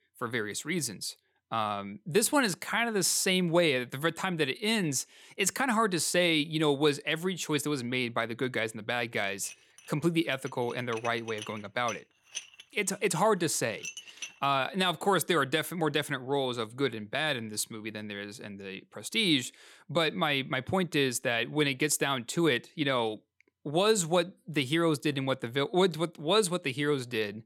for various reasons. Um, this one is kind of the same way. At the time that it ends, it's kind of hard to say, you know, was every choice that was made by the good guys and the bad guys, Completely ethical and the right way of going about it. It's it's hard to say. Uh, now, of course, there are defi- more definite roles of good and bad in this movie than there is in the Prestige. But my my point is that when it gets down to it, you know, was what the heroes did and what the was what, what was what the heroes did